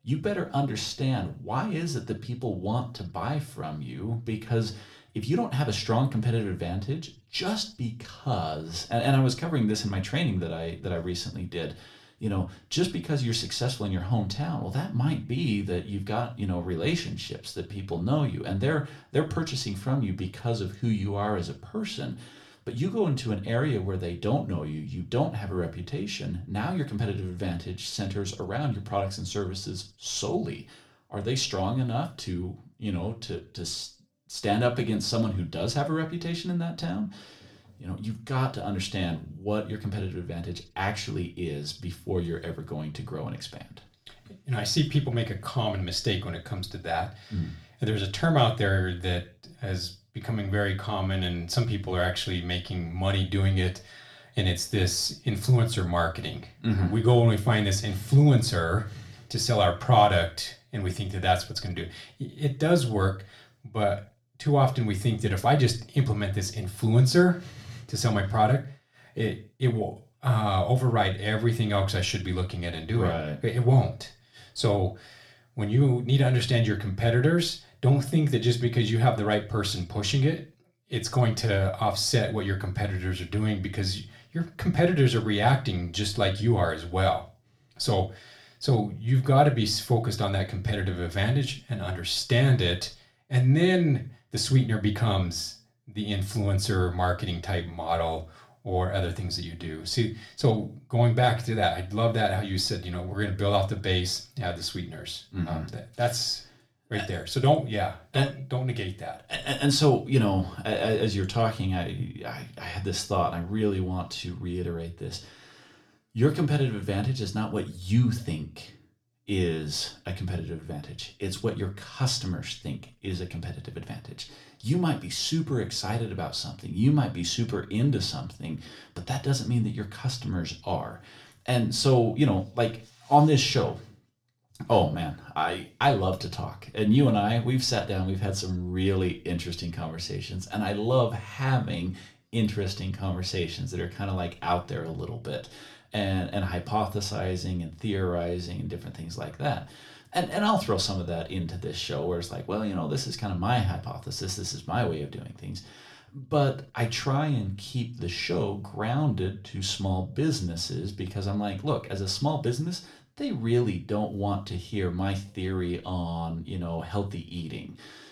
you better understand why is it that people want to buy from you because if you don't have a strong competitive advantage, just because and, and I was covering this in my training that I that I recently did, you know, just because you're successful in your hometown, well, that might be that you've got, you know, relationships that people know you and they're they're purchasing from you because of who you are as a person. But you go into an area where they don't know you, you don't have a reputation. Now your competitive advantage centers around your products and services solely. Are they strong enough to, you know, to, to stand up against someone who does have a reputation in that town? You know, you've got to understand what your competitive advantage actually is before you're ever going to grow and expand. And I see people make a common mistake when it comes to that. Mm. And there's a term out there that has. Becoming very common, and some people are actually making money doing it. And it's this influencer marketing. Mm-hmm. We go and we find this influencer to sell our product, and we think that that's what's going to do. It does work, but too often we think that if I just implement this influencer to sell my product, it it will uh, override everything else I should be looking at and doing. Right. It won't. So when you need to understand your competitors don't think that just because you have the right person pushing it it's going to offset what your competitors are doing because your competitors are reacting just like you are as well so so you've got to be focused on that competitive advantage and understand it and then the sweetener becomes the influencer marketing type model or other things that you do see. So going back to that, I'd love that. How you said, you know, we're going to build off the base. Add The sweeteners mm-hmm. um, that, that's right uh, there. So don't, yeah, don't, and, don't negate that. And so, you know, as you're talking, I, I, I had this thought and I really want to reiterate this. Your competitive advantage is not what you think is a competitive advantage. It's what your customers think is a competitive advantage. You might be super excited about something. You might be super into something, but that doesn't mean that your customers are. And so, you know, like on this show, oh man, I I love to talk. And you and I, we've sat down, we've had some really interesting conversations, and I love having interesting conversations that are kind of like out there a little bit and and hypothesizing and theorizing and different things like that and and I'll throw some of that into this show where it's like well you know this is kind of my hypothesis this is my way of doing things but I try and keep the show grounded to small businesses because I'm like look as a small business they really don't want to hear my theory on you know healthy eating